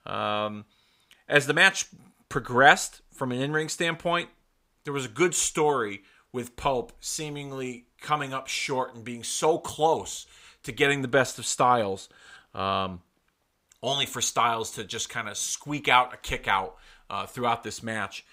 as the match progressed from an in ring standpoint, there was a good story. With Pope seemingly coming up short and being so close to getting the best of Styles, um, only for Styles to just kind of squeak out a kick out uh, throughout this match. Uh,